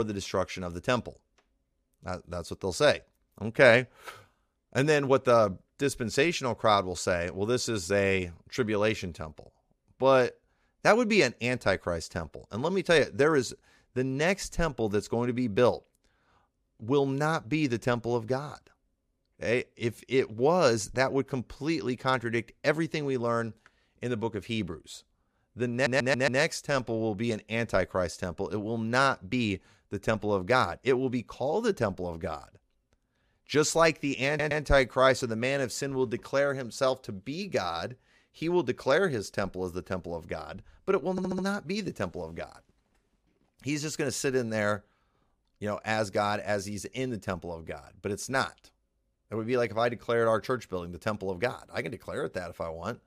the destruction of the temple. That, that's what they'll say. Okay. And then what the dispensational crowd will say well this is a tribulation temple but that would be an antichrist temple and let me tell you there is the next temple that's going to be built will not be the temple of god okay if it was that would completely contradict everything we learn in the book of hebrews the next temple will be an antichrist temple it will not be the temple of god it will be called the temple of god just like the Antichrist or the Man of Sin will declare himself to be God, he will declare his temple as the temple of God, but it will not be the temple of God. He's just going to sit in there, you know, as God, as he's in the temple of God, but it's not. It would be like if I declared our church building the temple of God. I can declare it that if I want. It